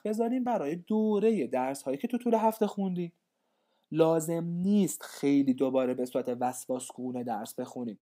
بذاریم برای دوره درس هایی که تو طول هفته خوندید لازم نیست خیلی دوباره به صورت وسواس گونه درس بخونیم